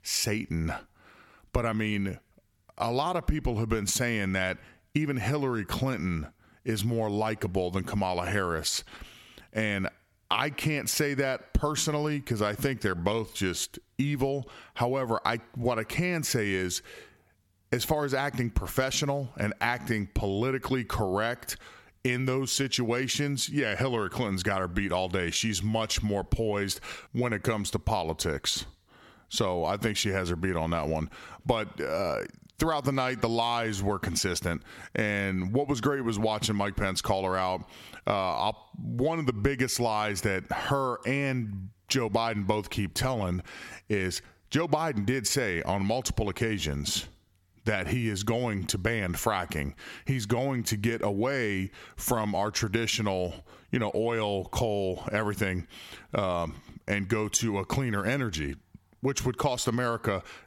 Satan, but I mean, a lot of people have been saying that even Hillary Clinton is more likable than Kamala Harris. And I can't say that personally cuz I think they're both just evil. However, I what I can say is as far as acting professional and acting politically correct in those situations, yeah, Hillary Clinton's got her beat all day. She's much more poised when it comes to politics. So, I think she has her beat on that one. But uh throughout the night the lies were consistent and what was great was watching mike pence call her out uh, one of the biggest lies that her and joe biden both keep telling is joe biden did say on multiple occasions that he is going to ban fracking he's going to get away from our traditional you know oil coal everything uh, and go to a cleaner energy which would cost America